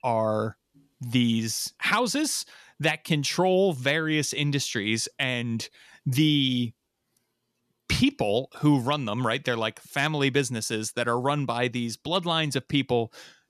are these houses that control various industries and the people who run them right they're like family businesses that are run by these bloodlines of people